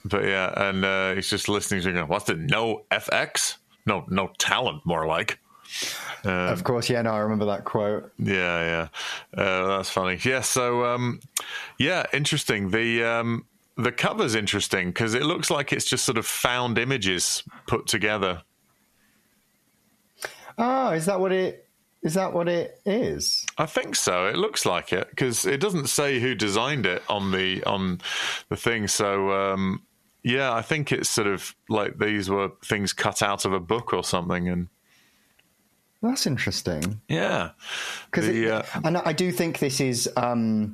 but yeah and uh he's just listening to me what's the no fx no no talent more like uh, of course yeah no i remember that quote yeah yeah uh, that's funny yeah so um yeah interesting the um the cover's interesting because it looks like it's just sort of found images put together oh is that what it is that what it is? I think so. It looks like it because it doesn't say who designed it on the on the thing. So, um yeah, I think it's sort of like these were things cut out of a book or something and That's interesting. Yeah. Because I uh, I do think this is um